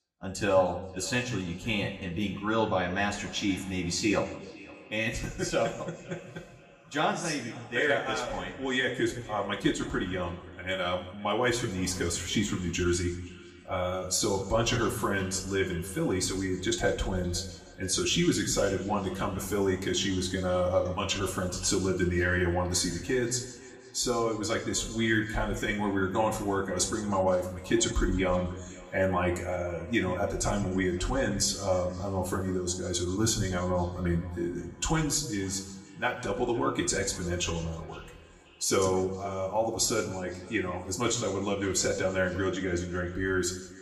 until essentially you can't and being grilled by a master chief navy seal and so john's not even there I, at this point uh, well yeah because uh, my kids are pretty young and uh, my wife's from the east coast she's from new jersey uh, so a bunch of her friends live in philly so we had just had twins and so she was excited one to come to philly because she was gonna a bunch of her friends still lived in the area wanted to see the kids so it was like this weird kind of thing where we were going for work i was bringing my wife my kids are pretty young and like uh, you know at the time when we had twins um, i don't know if for any of those guys who are listening i don't know i mean it, twins is not double the work it's exponential amount of work so uh, all of a sudden like you know as much as i would love to have sat down there and grilled you guys and drank beers